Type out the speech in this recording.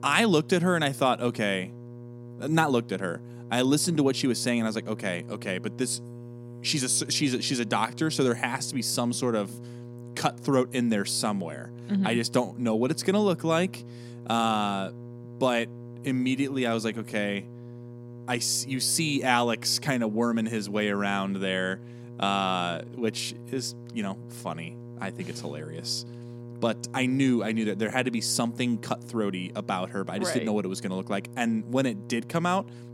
I looked at her and I thought okay, not looked at her. I listened to what she was saying and I was like okay, okay, but this She's a she's a, she's a doctor, so there has to be some sort of cutthroat in there somewhere. Mm-hmm. I just don't know what it's going to look like, uh, but immediately I was like, okay, I s- you see Alex kind of worming his way around there, uh, which is you know funny. I think it's hilarious. but i knew i knew that there had to be something cutthroaty about her but i just right. didn't know what it was going to look like and when it did come out